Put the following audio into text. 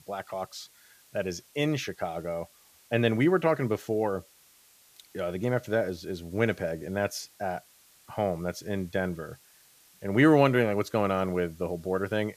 blackhawks that is in chicago and then we were talking before you know, the game after that is, is winnipeg and that's at home that's in denver and we were wondering like what's going on with the whole border thing